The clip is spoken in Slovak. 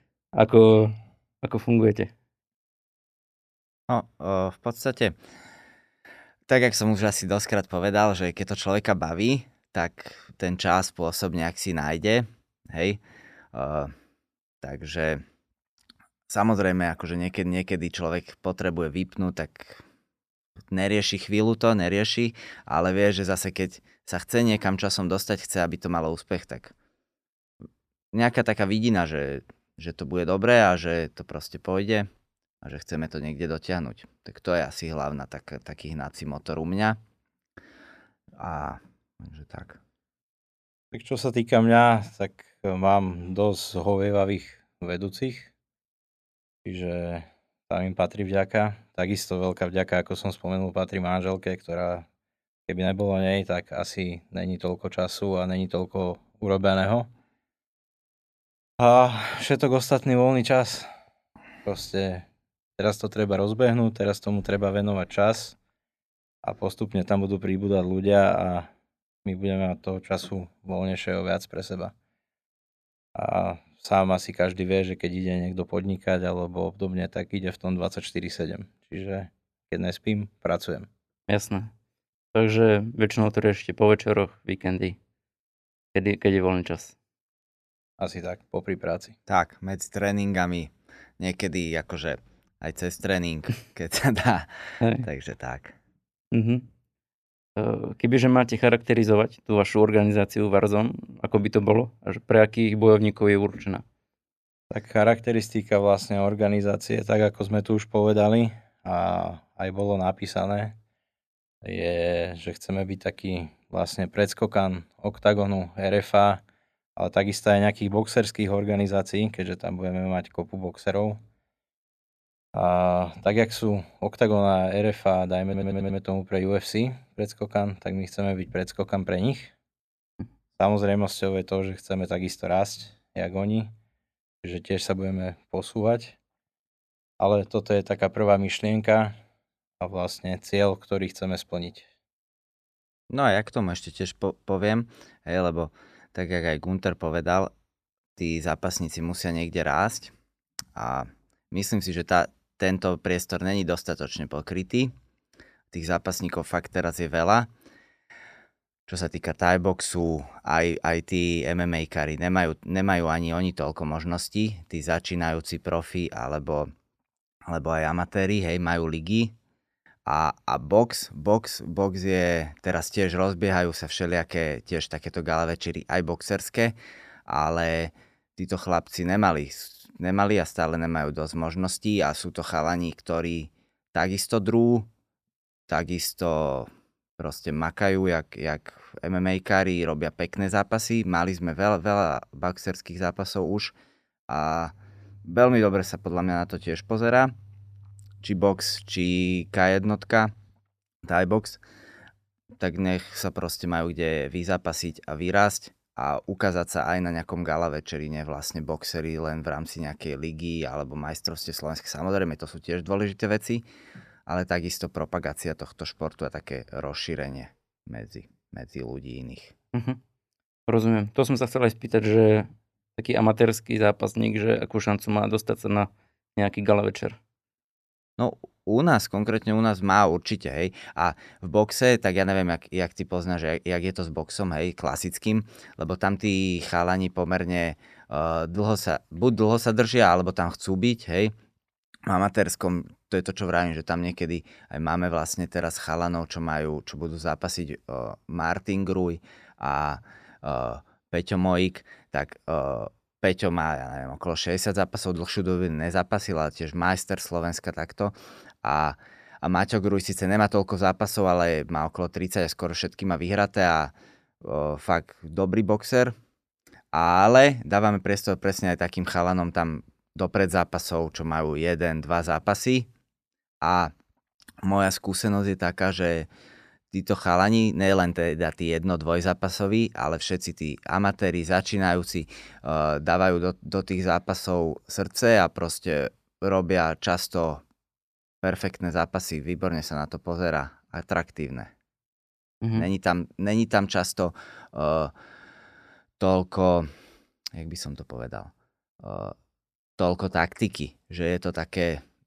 ako, ako fungujete? No, v podstate, tak, ak som už asi dosťkrát povedal, že keď to človeka baví, tak ten čas pôsobne, ak si nájde, hej, takže, samozrejme, akože niekedy, niekedy človek potrebuje vypnúť, tak nerieši chvíľu to, nerieši, ale vie, že zase keď sa chce niekam časom dostať, chce, aby to malo úspech, tak nejaká taká vidina, že, že to bude dobré a že to proste pôjde a že chceme to niekde dotiahnuť. Tak to je asi hlavná tak, taký hnáci motor u mňa. A... Takže tak. Tak čo sa týka mňa, tak mám dosť hovievavých vedúcich. Čiže... Tam im patrí vďaka, takisto veľká vďaka, ako som spomenul, patrí manželke, ktorá, keby nebolo nej, tak asi není toľko času a není toľko urobeného. A všetok ostatný voľný čas. Proste teraz to treba rozbehnúť, teraz tomu treba venovať čas a postupne tam budú príbudať ľudia a my budeme mať toho času voľnejšieho viac pre seba. A sám asi každý vie, že keď ide niekto podnikať alebo obdobne, tak ide v tom 24-7. Čiže keď nespím, pracujem. Jasné. Takže väčšinou to riešite po večeroch, víkendy, keď je, keď, je voľný čas. Asi tak, po práci. Tak, medzi tréningami, niekedy akože aj cez tréning, keď sa dá. Takže tak. Mhm kebyže máte charakterizovať tú vašu organizáciu Varzon, ako by to bolo? A pre akých bojovníkov je určená? Tak charakteristika vlastne organizácie, tak ako sme tu už povedali a aj bolo napísané, je, že chceme byť taký vlastne predskokan oktagonu RFA, ale takisto aj nejakých boxerských organizácií, keďže tam budeme mať kopu boxerov. A tak, jak sú oktagóna RFA, dajme tomu pre UFC, predskokan, tak my chceme byť predskokan pre nich. Samozrejme je to, že chceme takisto rásť, jak oni, že tiež sa budeme posúvať. Ale toto je taká prvá myšlienka a vlastne cieľ, ktorý chceme splniť. No a ja k tomu ešte tiež po- poviem, hej, lebo tak, jak aj Gunter povedal, tí zápasníci musia niekde rásť a myslím si, že tá, tento priestor není dostatočne pokrytý, tých zápasníkov fakt teraz je veľa. Čo sa týka Thai boxu, aj, aj tí MMA kari nemajú, nemajú, ani oni toľko možností. Tí začínajúci profi alebo, alebo aj amatéri hej, majú ligy. A, a, box, box, box je, teraz tiež rozbiehajú sa všelijaké, tiež takéto galavečery večíry, aj boxerské, ale títo chlapci nemali, nemali a stále nemajú dosť možností a sú to chalani, ktorí takisto druhú, takisto proste makajú, jak, jak, MMA-kári robia pekné zápasy. Mali sme veľa, veľa boxerských zápasov už a veľmi dobre sa podľa mňa na to tiež pozera. Či box, či K1, tie box, tak nech sa proste majú kde vyzápasiť a vyrásť a ukázať sa aj na nejakom gala večerine vlastne boxery len v rámci nejakej ligy alebo majstrovstie Slovenska. Samozrejme, to sú tiež dôležité veci, ale takisto propagácia tohto športu a také rozšírenie medzi, medzi ľudí iných. Uh-huh. Rozumiem. To som sa chcel aj spýtať, že taký amatérsky zápasník, že akú šancu má dostať sa na nejaký gala večer? No, u nás, konkrétne u nás, má určite, hej. A v boxe, tak ja neviem, jak, jak ty poznáš, jak, jak je to s boxom, hej, klasickým, lebo tam tí chalani pomerne uh, dlho sa, buď dlho sa držia, alebo tam chcú byť, hej, v amatérskom to je to, čo vravím, že tam niekedy aj máme vlastne teraz chalanov, čo majú, čo budú zápasiť uh, Martin Gruj a uh, Peťo Mojik, tak uh, Peťo má, ja neviem, okolo 60 zápasov, dlhšiu dobu nezapasil, tiež majster Slovenska takto a a Maťo Gruj síce nemá toľko zápasov, ale má okolo 30 a skoro všetky má vyhraté a uh, fakt dobrý boxer. Ale dávame priestor presne aj takým chalanom tam pred zápasov, čo majú jeden, dva zápasy, a moja skúsenosť je taká, že títo chalani, nejen teda tí jedno-dvojzapasoví, ale všetci tí amatéri, začínajúci, uh, dávajú do, do tých zápasov srdce a proste robia často perfektné zápasy, výborne sa na to pozera, atraktívne. Mm-hmm. Není tam, tam často uh, toľko, jak by som to povedal, uh, toľko taktiky, že je to také